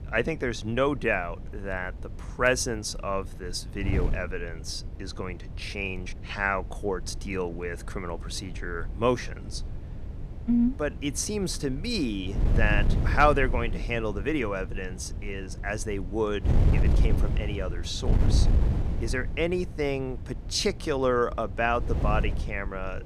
I think there's no doubt that the presence of this video evidence is going to change how courts deal with criminal procedure motions. Mm-hmm. But it seems to me that how they're going to handle the video evidence is as they would if it came from any other source. Is there anything particular about the body camera